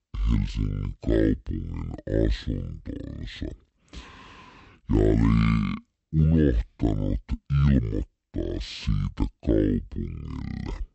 Helsingin kaupungin asuntonsa. Ja oli unohtanut ilmoittaa siitä kaupungille,